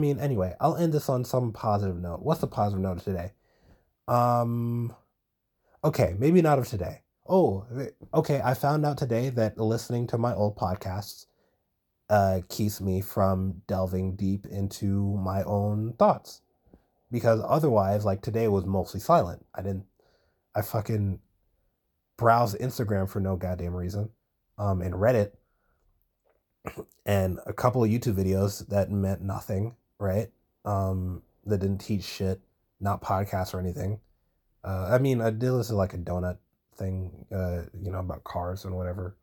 mean anyway i'll end this on some positive note what's the positive note today um, okay, maybe not of today. Oh, okay. I found out today that listening to my old podcasts, uh, keeps me from delving deep into my own thoughts because otherwise, like today was mostly silent. I didn't, I fucking browsed Instagram for no goddamn reason, um, and Reddit and a couple of YouTube videos that meant nothing, right? Um, that didn't teach shit. Not podcasts or anything. Uh, I mean, I did listen to like a donut thing, uh, you know, about cars and whatever